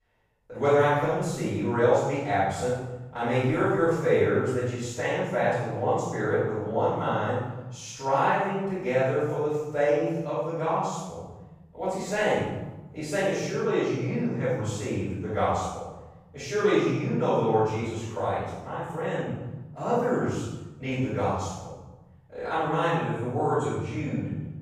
that whether I come and see you or else be absent, I may hear of your affairs, that ye stand fast in one spirit, with one mind, striving together for the faith of the gospel. Now what's he saying? He's saying, As surely as you have received the gospel, as surely as you know the Lord Jesus Christ, my friend, others need the gospel. I'm reminded of the words of Jude